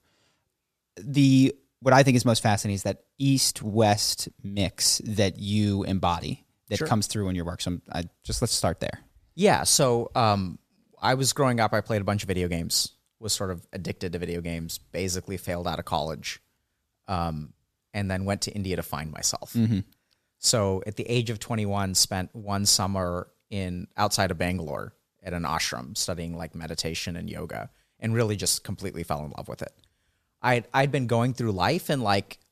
the, what I think is most fascinating is that East West mix that you embody that sure. comes through in your work. So I just let's start there. Yeah. So um, I was growing up, I played a bunch of video games, was sort of addicted to video games, basically failed out of college. Um, and then went to india to find myself mm-hmm. so at the age of 21 spent one summer in outside of bangalore at an ashram studying like meditation and yoga and really just completely fell in love with it i'd, I'd been going through life and like